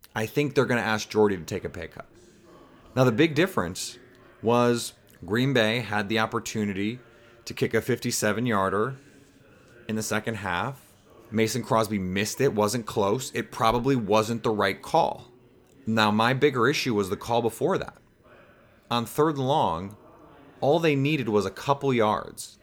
i think they're going to ask jordy to take a pay cut now the big difference was green bay had the opportunity to kick a 57-yarder in the second half, Mason Crosby missed it. wasn't close. It probably wasn't the right call. Now, my bigger issue was the call before that. On third and long, all they needed was a couple yards.